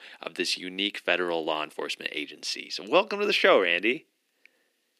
of this unique federal law enforcement agency. So welcome to the show, Randy.